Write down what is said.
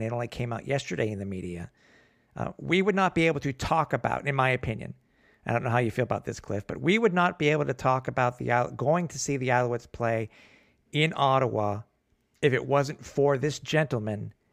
it only came out yesterday in the media. Uh, we would not be able to talk about in my opinion i don't know how you feel about this cliff but we would not be able to talk about the going to see the illowets play in ottawa if it wasn't for this gentleman